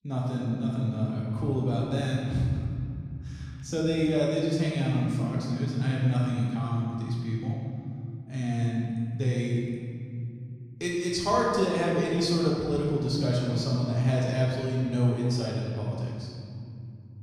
Nothing, nothing uh, cool about that. so they, uh, they just hang out on Fox News, and I have nothing in common with these people. And they, it it's hard to have any sort of political discussion with someone that has absolutely no insight into politics.